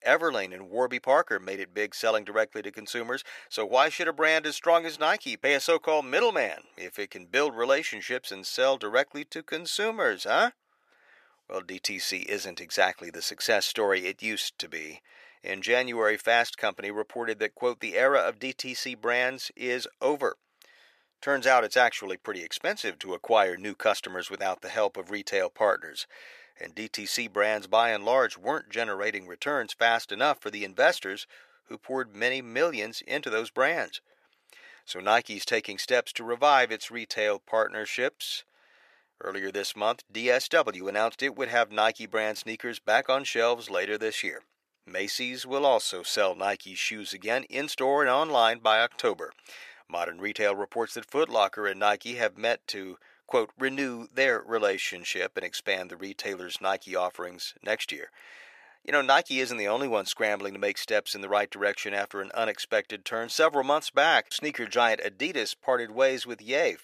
Everlane and Warby Parker made it big selling directly to consumers. So why should a brand as strong as Nike pay a so called middleman if it can build relationships and sell directly to consumers, huh? Well, DTC isn't exactly the success story it used to be. In January, Fast Company reported that, quote, the era of DTC brands is over. Turns out it's actually pretty expensive to acquire new customers without the help of retail partners, and DTC brands by and large weren't generating returns fast enough for the investors who poured many millions into those brands. So Nike's taking steps to revive its retail partnerships. Earlier this month, DSW announced it would have Nike brand sneakers back on shelves later this year. Macy's will also sell Nike shoes again in-store and online by October. Modern Retail reports that Footlocker and Nike have met to, quote, renew their relationship and expand the retailer's Nike offerings next year. You know, Nike isn't the only one scrambling to make steps in the right direction after an unexpected turn. Several months back, sneaker giant Adidas parted ways with Ye,